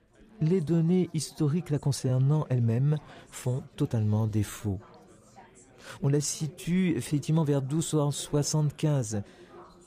les données historiques la concernant elles-mêmes font totalement défaut. On la situe effectivement vers 1275,